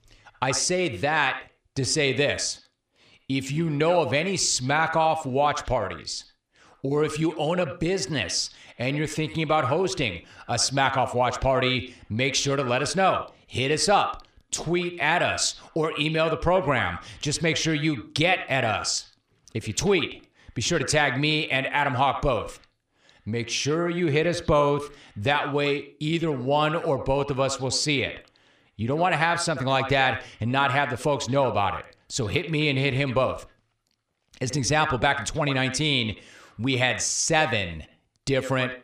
I say that to say this. If you know of any Smack Off Watch Parties, or if you own a business and you're thinking about hosting a Smack Off Watch Party, make sure to let us know. Hit us up, tweet at us, or email the program. Just make sure you get at us. If you tweet, be sure to tag me and Adam Hawk both. Make sure you hit us both. That way, either one or both of us will see it. You don't want to have something like that and not have the folks know about it. So, hit me and hit him both. As an example, back in 2019, we had seven different